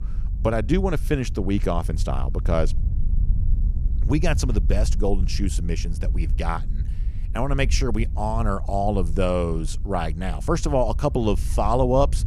But I do want to finish the week off in style because we got some of the best golden shoe submissions that we've gotten. And I want to make sure we honor all of those right now. First of all, a couple of follow ups